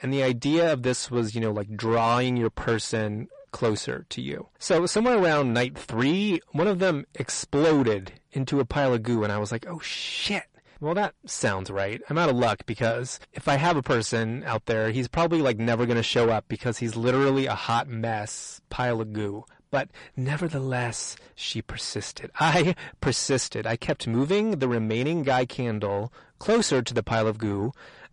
And the idea of this was, you know, like drawing your person closer to you. So, somewhere around night three, one of them exploded into a pile of goo. And I was like, oh shit, well, that sounds right. I'm out of luck because if I have a person out there, he's probably like never gonna show up because he's literally a hot mess pile of goo. But nevertheless, she persisted. I persisted. I kept moving the remaining guy candle closer to the pile of goo.